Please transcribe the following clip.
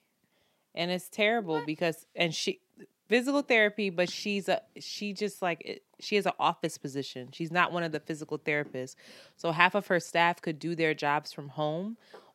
and it's terrible what? because and she physical therapy, but she's a she just like it, she has an office position. She's not one of the physical therapists, so half of her staff could do their jobs from home,